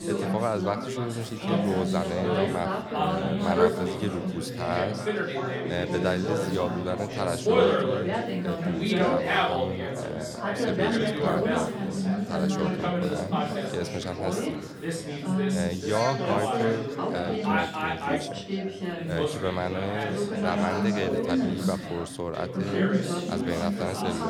اتفاق از وقتی شروع میشه که روزنه یا منافذی که رو پوست هست به دلیل زیاد بودن ترشحات پوست که در واقع همون سبیش گلند ها این ترشحات رو میکنن که اسمش هم هست سیبه یا هایپر کراتینیزیشن که به معنای روند غیر طبیعی و پرسرعت از بین رفتن